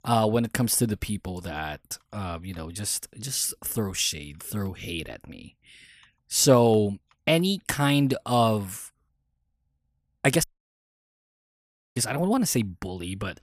uh, when it comes to the people that uh, you know just just throw shade, throw hate at me. So any kind of, I guess because I don't want to say bully, but